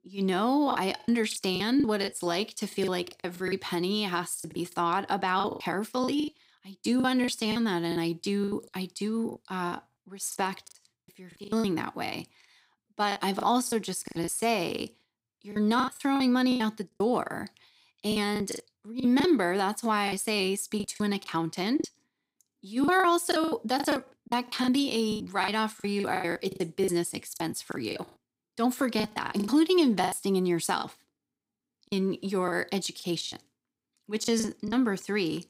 You know, I understand what it's like to feel like every penny has to be thought about carefully. I do understand that, and I do, I do uh, respect if you're feeling that way. But I've also just got to say, you're not throwing money out the door. And remember, that's why I say speak to an accountant you are also that's a that can be a write-off for you or it's a business expense for you don't forget that including investing in yourself in your education which is number three